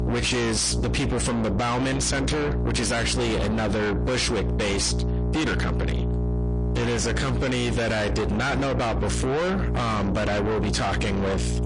which is the people from the bauman center which is actually another bushwick based theater company it is a company that i did not know about before um, but i will be talking with